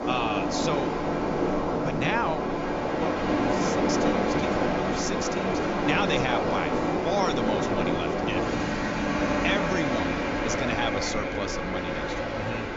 Uh, so – but now what, six teams? Kings were one of six teams? Now they have by far the most money left in yeah. the league. Everyone is going to have a surplus of money next year. Mm-hmm